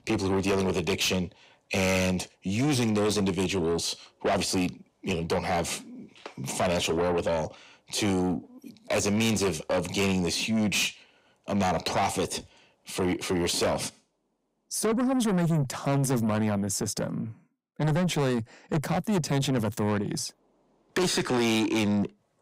people who are dealing with addiction and using those individuals who obviously, you know, don't have financial wherewithal to, as a means of, of gaining this huge amount of profit for, for yourself. Sober homes were making tons of money on this system and eventually it caught the attention of authorities. Basically in